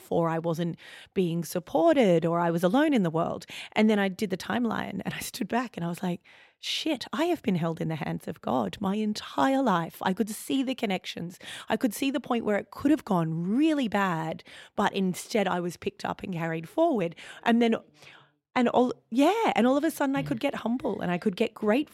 or I wasn't being supported, or I was alone in the world. And then I did the timeline, and I stood back, and I was like, Shit, I have been held in the hands of God my entire life. I could see the connections. I could see the point where it could have gone really bad, but instead, I was picked up and carried forward and then and all yeah, and all of a sudden I yeah. could get humble and I could get